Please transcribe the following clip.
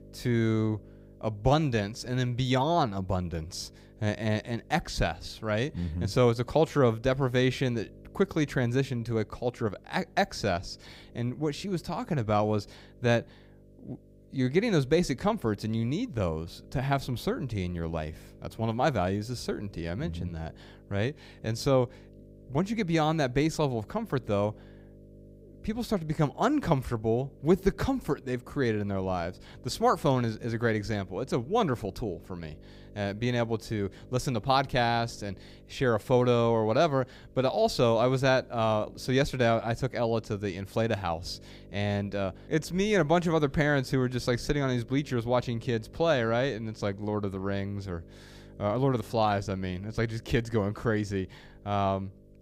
to abundance, and then beyond abundance. And, and excess, right? Mm-hmm. And so it's a culture of deprivation that quickly transitioned to a culture of ac- excess. And what she was talking about was that w- you're getting those basic comforts and you need those to have some certainty in your life. That's one of my values, is certainty. I mentioned mm-hmm. that, right? And so once you get beyond that base level of comfort, though, People start to become uncomfortable with the comfort they've created in their lives. The smartphone is, is a great example. It's a wonderful tool for me, uh, being able to listen to podcasts and share a photo or whatever. But also, I was at, uh, so yesterday I took Ella to the Inflata house, and uh, it's me and a bunch of other parents who are just like sitting on these bleachers watching kids play, right? And it's like Lord of the Rings or uh, Lord of the Flies, I mean. It's like just kids going crazy. Um,